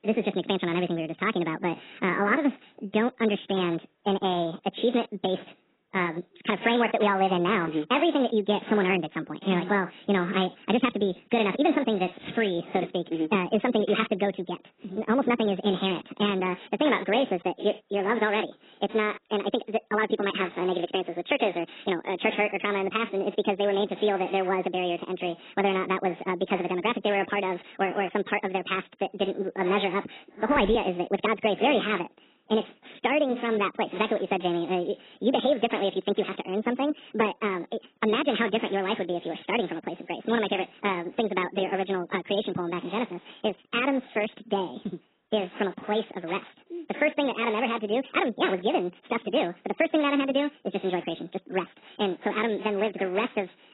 this is just an expansion on everything we were just talking about. But uh, a lot of us don't understand in a achievement based. Um, Kind of framework that we all live in now, mm-hmm. everything that you get someone earned at some point you 're mm-hmm. like, well, you know i I just have to be good enough, even something that 's free, so mm-hmm. to speak, mm-hmm. uh, is something that you have to go to get. Mm-hmm. almost nothing is inherent, and uh, the thing about grace is that you're you you are loved already it 's not and i think that a lot of people might have uh, negative experiences with churches or you know uh, church hurt or trauma in the past and it's because they were made to feel that there was a barrier to entry whether or not that was uh, because of a demographic they were a part of or, or some part of their past that didn't uh, measure up the whole idea is that with god's grace we already have it and it's starting from that place, exactly what you said, Jamie. Uh, you, you behave differently if you think you have to earn something, but um, it, imagine how different your life would be if you were starting from a place of grace. One of my favorite uh, things about the original uh, creation poem back in Genesis is Adam's first day. Mm-hmm. Is from a place of rest. Mm. The first thing that Adam ever had to do, Adam, yeah, was given stuff to do, but the first thing that Adam had to do is just enjoy creation, just rest. And so Adam then lived the rest of